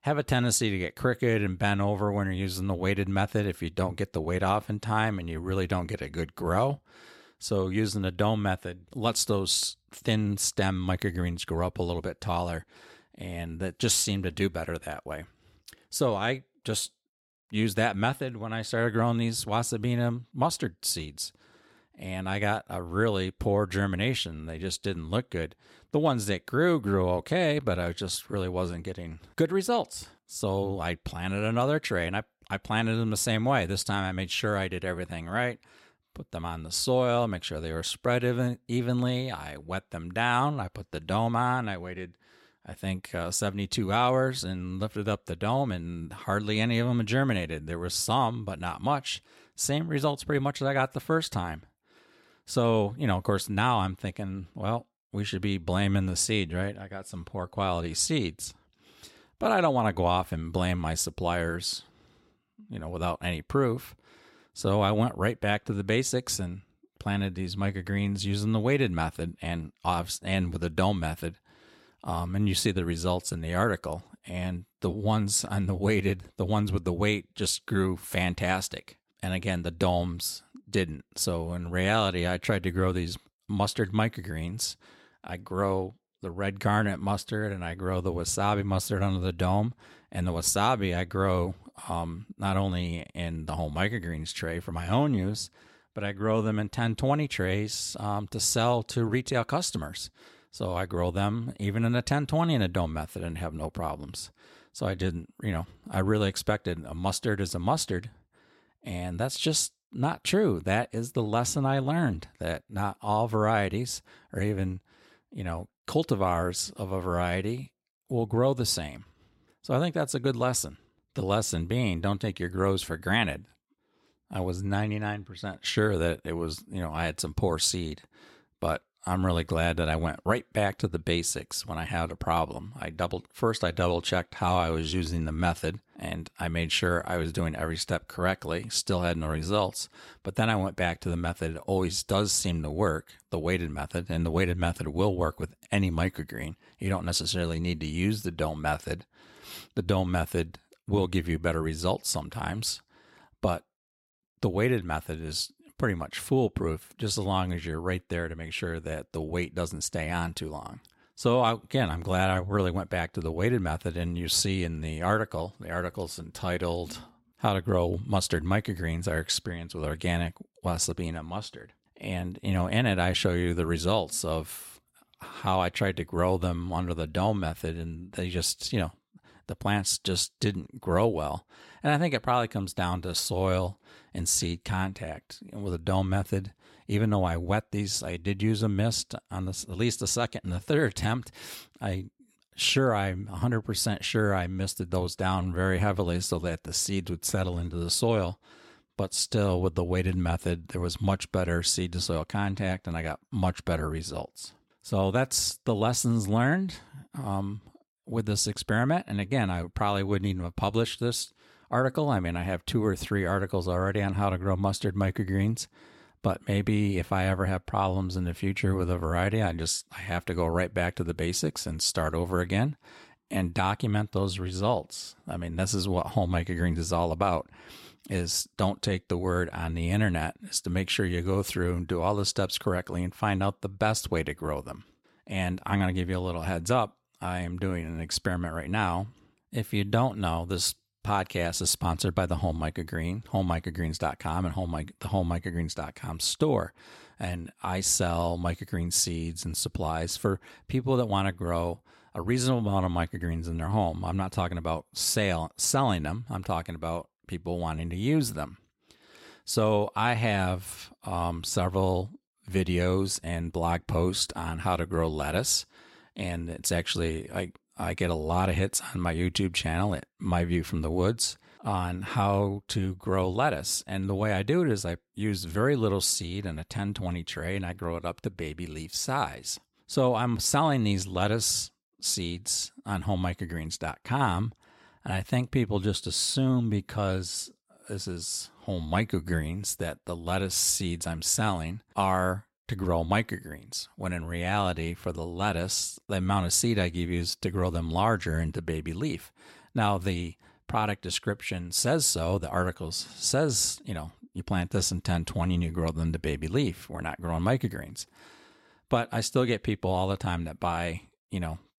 have a tendency to get crooked and bend over when you're using the weighted method if you don't get the weight off in time and you really don't get a good grow. So using the dome method lets those thin stem microgreens grow up a little bit taller and that just seemed to do better that way. So I just used that method when I started growing these wasabina mustard seeds. And I got a really poor germination. They just didn't look good. The ones that grew grew okay, but I just really wasn't getting good results. So I planted another tray and I I planted them the same way. This time I made sure I did everything right. Put them on the soil, make sure they were spread even, evenly. I wet them down. I put the dome on. I waited, I think, uh, 72 hours and lifted up the dome, and hardly any of them germinated. There were some, but not much. Same results, pretty much, as I got the first time. So, you know, of course, now I'm thinking, well, we should be blaming the seed, right? I got some poor quality seeds. But I don't want to go off and blame my suppliers, you know, without any proof so i went right back to the basics and planted these microgreens using the weighted method and off, and with a dome method um, and you see the results in the article and the ones on the weighted the ones with the weight just grew fantastic and again the domes didn't so in reality i tried to grow these mustard microgreens i grow the red garnet mustard, and I grow the wasabi mustard under the dome. And the wasabi I grow um, not only in the whole microgreens tray for my own use, but I grow them in 1020 trays um, to sell to retail customers. So I grow them even in a 1020 in a dome method and have no problems. So I didn't, you know, I really expected a mustard is a mustard. And that's just not true. That is the lesson I learned that not all varieties are even, you know, Cultivars of a variety will grow the same. So I think that's a good lesson. The lesson being don't take your grows for granted. I was 99% sure that it was, you know, I had some poor seed, but. I'm really glad that I went right back to the basics when I had a problem. I doubled first I double checked how I was using the method and I made sure I was doing every step correctly. Still had no results. But then I went back to the method it always does seem to work, the weighted method and the weighted method will work with any microgreen. You don't necessarily need to use the dome method. The dome method will give you better results sometimes, but the weighted method is Pretty much foolproof, just as long as you're right there to make sure that the weight doesn't stay on too long. So again, I'm glad I really went back to the weighted method. And you see in the article, the article's entitled "How to Grow Mustard Microgreens: Our Experience with Organic Wasabina Mustard." And you know, in it, I show you the results of how I tried to grow them under the dome method, and they just, you know. The plants just didn't grow well, and I think it probably comes down to soil and seed contact. And with a dome method, even though I wet these, I did use a mist on this at least the second and the third attempt. I sure I'm 100% sure I misted those down very heavily so that the seeds would settle into the soil. But still, with the weighted method, there was much better seed to soil contact, and I got much better results. So that's the lessons learned. um with this experiment and again i probably wouldn't even have published this article i mean i have two or three articles already on how to grow mustard microgreens but maybe if i ever have problems in the future with a variety i just i have to go right back to the basics and start over again and document those results i mean this is what whole microgreens is all about is don't take the word on the internet is to make sure you go through and do all the steps correctly and find out the best way to grow them and i'm going to give you a little heads up I am doing an experiment right now. If you don't know, this podcast is sponsored by the Home home homemicrogreens.com, and home the Home Microgreens.com store. And I sell microgreen seeds and supplies for people that want to grow a reasonable amount of microgreens in their home. I'm not talking about sale selling them. I'm talking about people wanting to use them. So I have um, several videos and blog posts on how to grow lettuce. And it's actually, I, I get a lot of hits on my YouTube channel at My View from the Woods on how to grow lettuce. And the way I do it is I use very little seed in a 10 20 tray and I grow it up to baby leaf size. So I'm selling these lettuce seeds on home And I think people just assume because this is home microgreens that the lettuce seeds I'm selling are. To grow microgreens, when in reality, for the lettuce, the amount of seed I give you is to grow them larger into baby leaf. Now, the product description says so. The article says, you know, you plant this in 10, 20 and you grow them to baby leaf. We're not growing microgreens. But I still get people all the time that buy, you know,